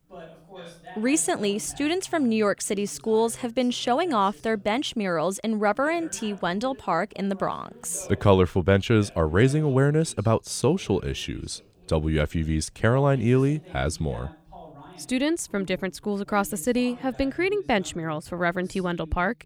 Recently, students from New York City schools have been showing off their bench murals in Reverend T. Wendell Park in the Bronx. The colorful benches are raising awareness about social issues. WFUV's Caroline Ealy has more. Students from different schools across the city have been creating bench murals for Reverend T. Wendell Park